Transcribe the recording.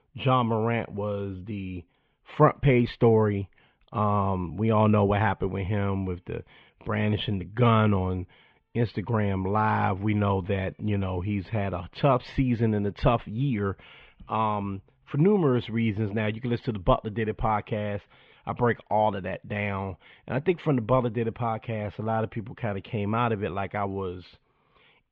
John Morant was the front page story. Um, we all know what happened with him with the brandishing the gun on Instagram Live. We know that, you know, he's had a tough season and a tough year. Um, for numerous reasons now. You can listen to the Butler Did It Podcast. I break all of that down. And I think from the Butler Did it podcast, a lot of people kinda came out of it like I was